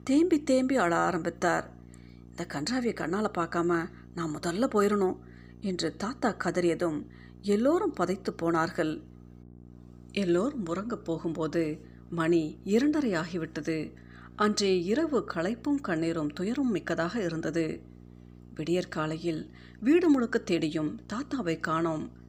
தேம்பி தேம்பி அழ ஆரம்பித்தார் இந்த கன்றாவியை கண்ணால் பார்க்காம நான் முதல்ல போயிடணும் என்று தாத்தா கதறியதும் எல்லோரும் பதைத்து போனார்கள் எல்லோரும் உறங்கப் போகும்போது மணி இரண்டரை ஆகிவிட்டது அன்றே இரவு களைப்பும் கண்ணீரும் துயரும் மிக்கதாக இருந்தது விடியற்காலையில் வீடு முழுக்க தேடியும் தாத்தாவை காணோம்